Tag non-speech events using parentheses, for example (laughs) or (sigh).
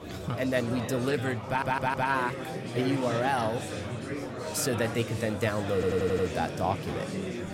(laughs) and then we delivered wow. back. A URL so that they could then download that document.